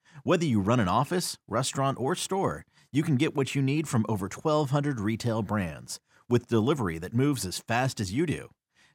Whether you run an office, restaurant, or store, you can get what you need from over 1,200 retail brands with delivery that moves as fast as you do.